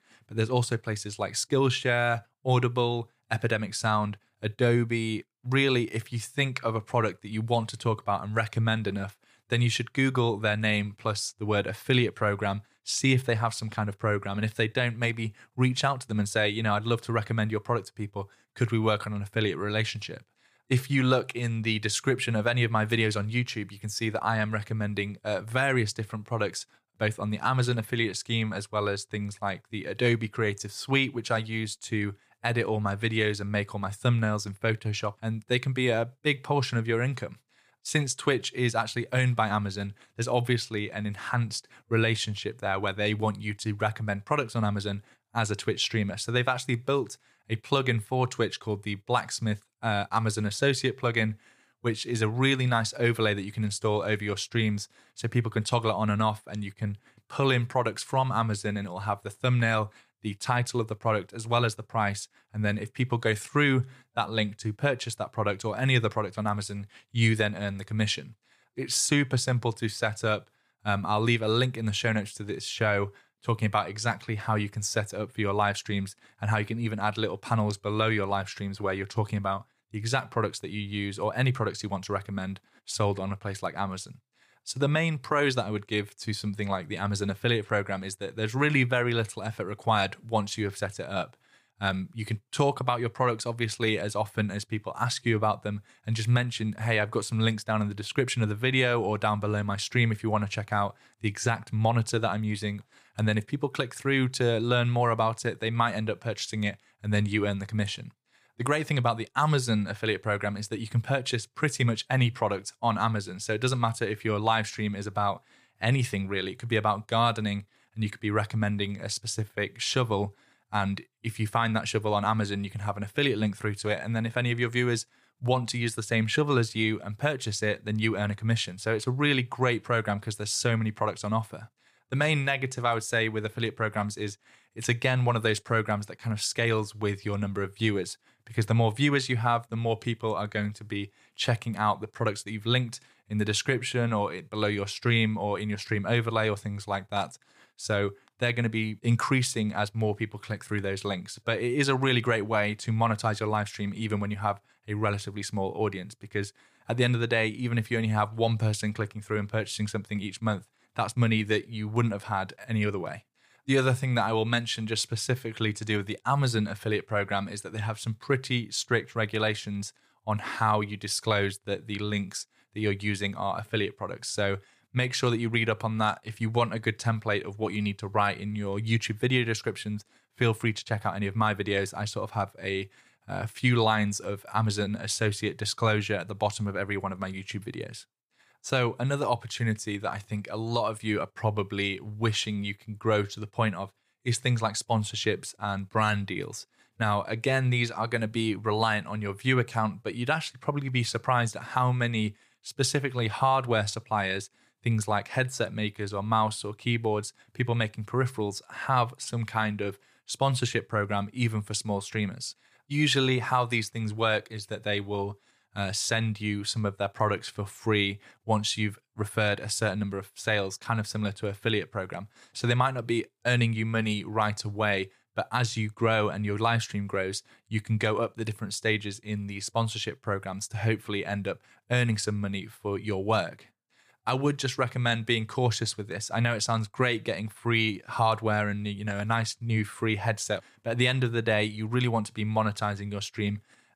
but there's also places like skillshare audible epidemic sound adobe really if you think of a product that you want to talk about and recommend enough then you should Google their name plus the word affiliate program, see if they have some kind of program. And if they don't, maybe reach out to them and say, you know, I'd love to recommend your product to people. Could we work on an affiliate relationship? If you look in the description of any of my videos on YouTube, you can see that I am recommending uh, various different products, both on the Amazon affiliate scheme as well as things like the Adobe Creative Suite, which I use to edit all my videos and make all my thumbnails in Photoshop. And they can be a big portion of your income. Since Twitch is actually owned by Amazon, there's obviously an enhanced relationship there where they want you to recommend products on Amazon as a Twitch streamer. So they've actually built a plugin for Twitch called the Blacksmith uh, Amazon Associate plugin, which is a really nice overlay that you can install over your streams. So people can toggle it on and off, and you can pull in products from Amazon, and it will have the thumbnail. The title of the product, as well as the price. And then, if people go through that link to purchase that product or any other product on Amazon, you then earn the commission. It's super simple to set up. Um, I'll leave a link in the show notes to this show talking about exactly how you can set it up for your live streams and how you can even add little panels below your live streams where you're talking about the exact products that you use or any products you want to recommend sold on a place like Amazon. So, the main pros that I would give to something like the Amazon affiliate program is that there's really very little effort required once you have set it up. Um, you can talk about your products, obviously, as often as people ask you about them and just mention, hey, I've got some links down in the description of the video or down below my stream if you want to check out the exact monitor that I'm using. And then, if people click through to learn more about it, they might end up purchasing it and then you earn the commission. The great thing about the Amazon affiliate program is that you can purchase pretty much any product on Amazon. So it doesn't matter if your live stream is about anything really. It could be about gardening and you could be recommending a specific shovel and if you find that shovel on Amazon you can have an affiliate link through to it and then if any of your viewers want to use the same shovel as you and purchase it then you earn a commission. So it's a really great program because there's so many products on offer. The main negative I would say with affiliate programs is it's again one of those programs that kind of scales with your number of viewers because the more viewers you have the more people are going to be checking out the products that you've linked in the description or it below your stream or in your stream overlay or things like that. So they're going to be increasing as more people click through those links. But it is a really great way to monetize your live stream even when you have a relatively small audience because at the end of the day even if you only have one person clicking through and purchasing something each month that's money that you wouldn't have had any other way. The other thing that I will mention, just specifically to do with the Amazon affiliate program, is that they have some pretty strict regulations on how you disclose that the links that you're using are affiliate products. So make sure that you read up on that. If you want a good template of what you need to write in your YouTube video descriptions, feel free to check out any of my videos. I sort of have a, a few lines of Amazon associate disclosure at the bottom of every one of my YouTube videos. So, another opportunity that I think a lot of you are probably wishing you can grow to the point of is things like sponsorships and brand deals. Now, again, these are going to be reliant on your view account, but you'd actually probably be surprised at how many, specifically hardware suppliers, things like headset makers or mouse or keyboards, people making peripherals, have some kind of sponsorship program, even for small streamers. Usually, how these things work is that they will uh, send you some of their products for free once you've referred a certain number of sales, kind of similar to an affiliate program. So they might not be earning you money right away, but as you grow and your live stream grows, you can go up the different stages in the sponsorship programs to hopefully end up earning some money for your work. I would just recommend being cautious with this. I know it sounds great, getting free hardware and you know a nice new free headset, but at the end of the day, you really want to be monetizing your stream.